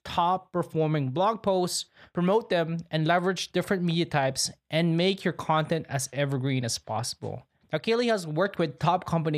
top performing blog posts, promote them, and leverage different media types and make your content as evergreen as possible. Now Kaylee has worked with top